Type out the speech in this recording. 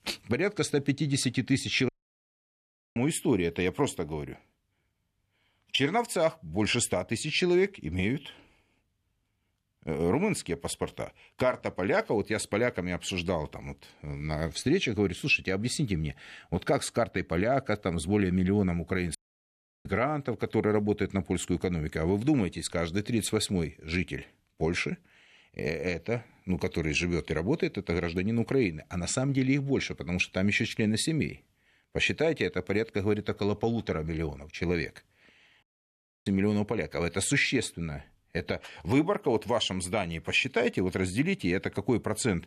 порядка 150 тысяч человек самую историю. Это я просто говорю. В Черновцах больше 100 тысяч человек имеют румынские паспорта. Карта поляка, вот я с поляками обсуждал там вот, на встречах, говорю, слушайте, объясните мне, вот как с картой поляка, там с более миллионом украинских мигрантов, которые работают на польскую экономику, а вы вдумайтесь, каждый 38-й житель Польши, это, ну, который живет и работает, это гражданин Украины, а на самом деле их больше, потому что там еще члены семей. Посчитайте, это порядка, говорит, около полутора миллионов человек 38 миллионов поляков. Это существенная это выборка, вот в вашем здании посчитайте, вот разделите это, какой процент